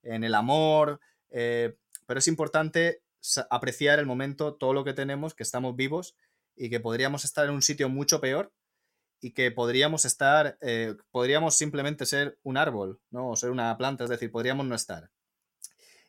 en el amor, eh, pero es importante apreciar el momento, todo lo que tenemos, que estamos vivos y que podríamos estar en un sitio mucho peor y que podríamos estar eh, podríamos simplemente ser un árbol no o ser una planta es decir podríamos no estar